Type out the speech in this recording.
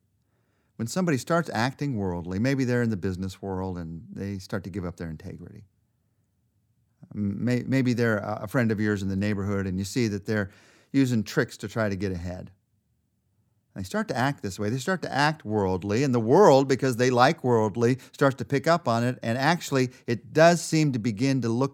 when somebody starts acting worldly? Maybe they're in the business world and they start to give up their integrity. Maybe they're a friend of yours in the neighborhood and you see that they're using tricks to try to get ahead. They start to act this way. They start to act worldly, and the world, because they like worldly, starts to pick up on it and actually it does seem to begin to